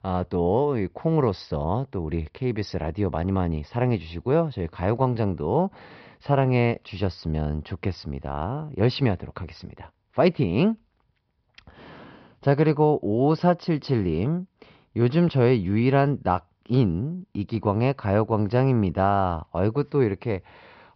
아또 콩으로서 또 우리 KBS 라디오 많이 많이 사랑해주시고요. 저희 가요광장도 사랑해 주셨으면 좋겠습니다. 열심히 하도록 하겠습니다. 파이팅! 자 그리고 5477님 요즘 저의 유일한 낙인 이기광의 가요광장입니다. 얼굴 또 이렇게.